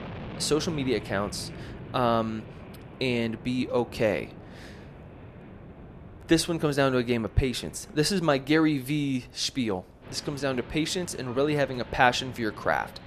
social media accounts um, and be okay? This one comes down to a game of patience. This is my Gary V. Spiel. This comes down to patience and really having a passion for your craft.